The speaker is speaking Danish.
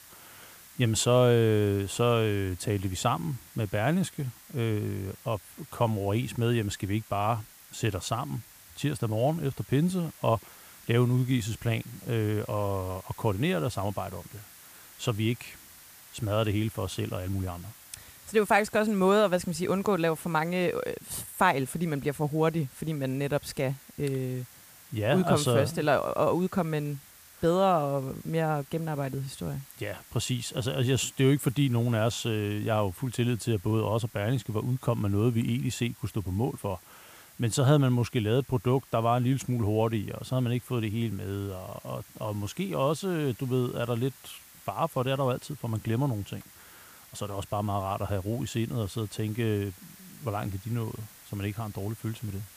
jamen så, øh, så øh, talte vi sammen med Berniske, øh, og kom overens med, jamen skal vi ikke bare sætte os sammen tirsdag morgen efter pinse og lave en udgivelsesplan øh, og, og koordinere det og samarbejde om det, så vi ikke smadrer det hele for os selv og alle mulige andre. Så det er jo faktisk også en måde at hvad skal man sige, undgå at lave for mange fejl, fordi man bliver for hurtig, fordi man netop skal øh, ja, udkomme altså, først, eller og udkomme en bedre og mere gennemarbejdet historie. Ja, præcis. Altså, jeg, det er jo ikke fordi nogen af os, jeg har jo fuld tillid til, at både også og skal var udkommet med noget, vi egentlig set kunne stå på mål for. Men så havde man måske lavet et produkt, der var en lille smule hurtig, og så havde man ikke fået det hele med. Og, og, og måske også, du ved, er der lidt fare for, det er der jo altid, for man glemmer nogle ting. Og så er det også bare meget rart at have ro i sindet og sidde og tænke, hvor langt er de nået, så man ikke har en dårlig følelse med det.